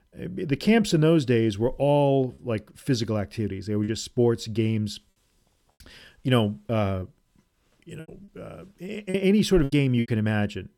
The camps in those days were all like physical activities. They were just sports games. You know, uh, you know uh, a- any sort of game you can imagine,